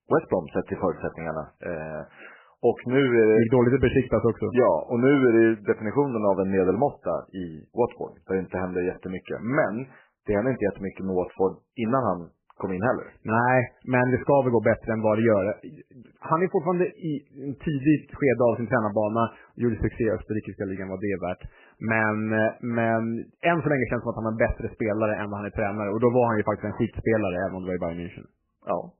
West Brom sett till förutsättningarna. Gick eh, det... dåligt i beskiktas också. Ja, och nu är det definitionen av en medelmåtta i Watford, där det inte händer jättemycket. Men det hände inte jättemycket med Watford innan han kom in heller. Nej, men det ska väl gå bättre än vad det gör. Han är fortfarande i ett tidigt skede av sin tränarbana. Gjorde succé i österrikiska ligan, vad det är värt. Men, men än så länge känns det som att han var en bättre spelare än vad han är tränare. Och då var han ju faktiskt en skitspelare, även om det var i Bayern München. Ja,